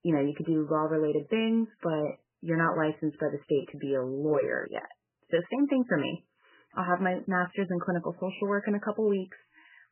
you know, you could do law related things, but you're not licensed by the state to be a lawyer yet. So, same thing for me. I'll have my master's in clinical social work in a couple weeks.